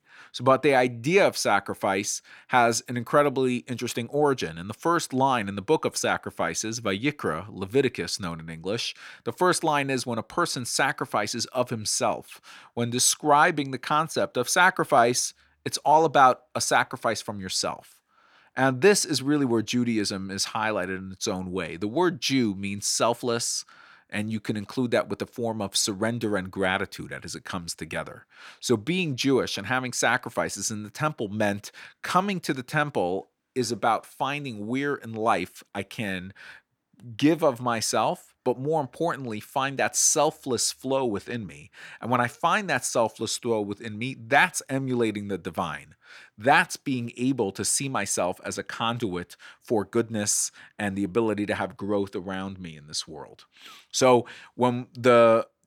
so but the idea of sacrifice has an incredibly interesting origin in the first line in the book of sacrifices by Yikra, leviticus known in english the first line is when a person sacrifices of himself when describing the concept of sacrifice it's all about a sacrifice from yourself and this is really where judaism is highlighted in its own way the word jew means selfless and you can include that with the form of surrender and gratitude as it comes together. So being Jewish and having sacrifices in the temple meant coming to the temple is about finding where in life I can give of myself, but more importantly find that selfless flow within me. And when I find that selfless flow within me, that's emulating the divine. That's being able to see myself as a conduit for goodness and the ability to have growth around me in this world. So when the